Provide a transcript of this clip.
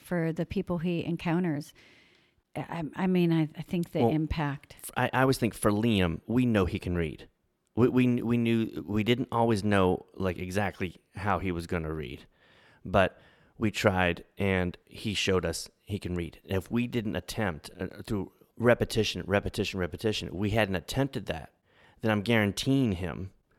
for the people he encounters. I, I mean, I, I think the well, impact. I, I always think for Liam, we know he can read. We, we we knew we didn't always know like exactly how he was gonna read, but we tried and he showed us he can read. If we didn't attempt uh, through repetition, repetition, repetition, we hadn't attempted that, then I'm guaranteeing him